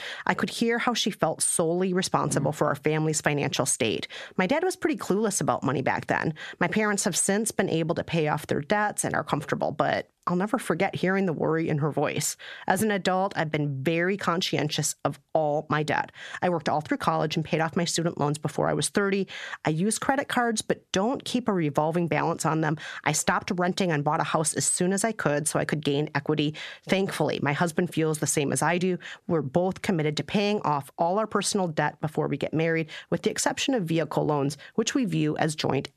I could hear how she felt solely responsible for our family's financial state. My dad was pretty clueless about money back then. My parents have since been able to pay off their debts and are comfortable, but... I'll never forget hearing the worry in her voice. As an adult, I've been very conscientious of all my debt. I worked all through college and paid off my student loans before I was 30. I use credit cards, but don't keep a revolving balance on them. I stopped renting and bought a house as soon as I could so I could gain equity. Thankfully, my husband feels the same as I do. We're both committed to paying off all our personal debt before we get married, with the exception of vehicle loans, which we view as joint